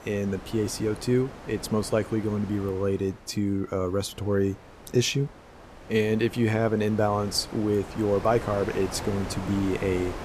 in the PACO2, it's most likely going to be related to a respiratory issue. And if you have an imbalance with your bicarb, it's going to be a